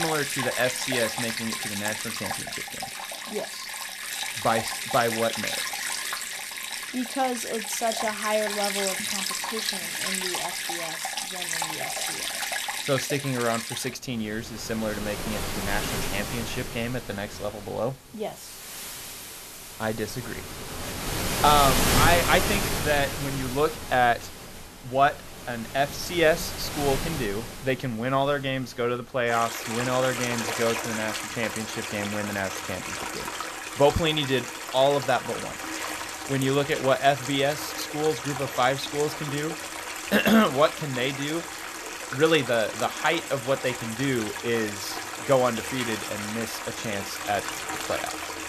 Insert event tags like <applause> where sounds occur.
to the FCS making it to the national championship game. Yes. By by what merit? Because it's such a higher level of competition in the FBS than in the FCS. So sticking around for 16 years is similar to making it to the national championship game at the next level below. Yes. I disagree. Um, I I think that when you look at what. An FCS school can do. They can win all their games, go to the playoffs, win all their games, go to the national championship game, win the national championship game. Bo Pelini did all of that but one. When you look at what FBS schools, group of five schools, can do, <clears throat> what can they do? Really, the, the height of what they can do is go undefeated and miss a chance at the playoffs.